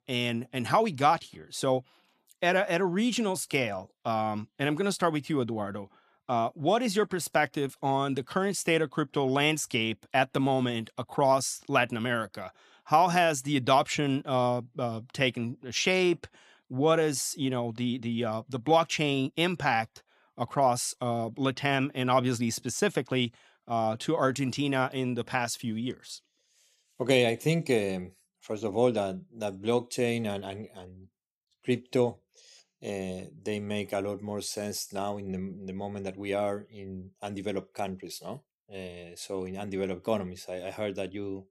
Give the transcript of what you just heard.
and, and how we got here. So, at a, at a regional scale um, and i'm going to start with you eduardo uh, what is your perspective on the current state of crypto landscape at the moment across latin america how has the adoption uh, uh, taken shape what is you know the the uh, the blockchain impact across uh latam and obviously specifically uh, to argentina in the past few years okay i think um, first of all that, that blockchain and and, and crypto uh, they make a lot more sense now in the, in the moment that we are in undeveloped countries no uh, so in undeveloped economies I, I heard that you